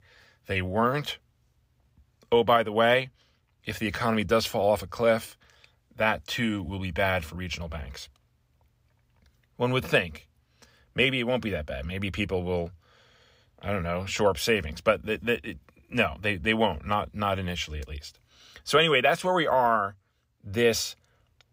They weren't. Oh, by the way, if the economy does fall off a cliff, that too will be bad for regional banks. One would think. Maybe it won't be that bad. Maybe people will, I don't know, shore up savings. But... The, the, it, no they, they won't not not initially at least so anyway that's where we are this